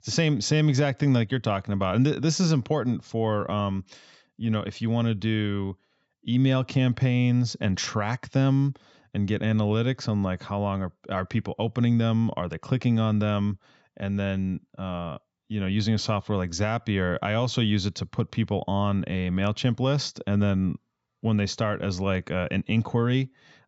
the same same exact thing like you're talking about and th- this is important for um you know if you want to do email campaigns and track them and get analytics on like how long are are people opening them are they clicking on them and then uh you know using a software like zapier i also use it to put people on a mailchimp list and then when they start as like uh, an inquiry